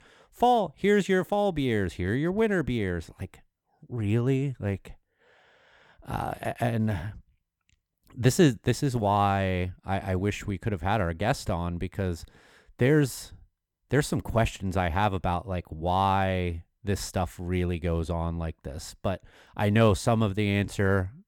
fall. Here's your fall beers. Here are your winter beers. Like really, like, uh, and. This is this is why I, I wish we could have had our guest on because there's there's some questions I have about like why this stuff really goes on like this but I know some of the answer